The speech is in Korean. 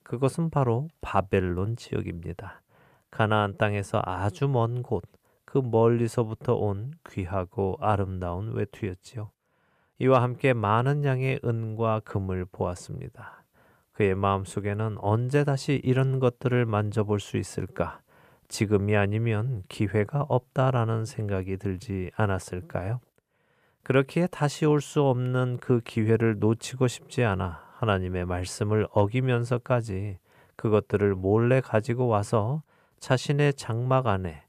그것은 바로 바벨론 지역입니다. 가나안 땅에서 아주 먼 곳, 그 멀리서부터 온 귀하고 아름다운 외투였지요. 이와 함께 많은 양의 은과 금을 보았습니다. 그의 마음속에는 언제 다시 이런 것들을 만져볼 수 있을까? 지금이 아니면 기회가 없다라는 생각이 들지 않았을까요? 그렇게 다시 올수 없는 그 기회를 놓치고 싶지 않아. 하나님의 말씀을 어기면서까지 그것들을 몰래 가지고 와서 자신의 장막 안에